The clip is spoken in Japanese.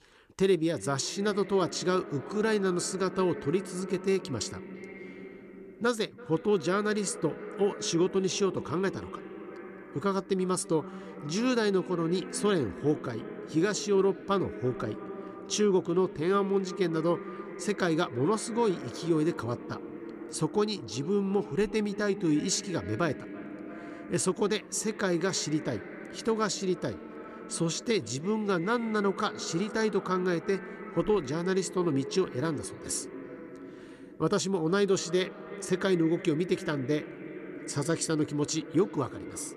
、テレビや雑誌などとは違うウクライナの姿を撮り続けてきました。なぜフォトジャーナリストを仕事にしようと考えたのか伺ってみますと、10代の頃にソ連崩壊、東ヨーロッパの崩壊、中国の天安門事件など、世界がものすごい勢いで変わった。そこに自分も触れてみたいという意識が芽生えた。そこで世界が知りたい、人が知りたい、そして自分が何なのか知りたいと考えて、フォトジャーナリストの道を選んだそうです。私も同い年で、世界の動きを見てきたんで、佐々木さんの気持ちよくわかります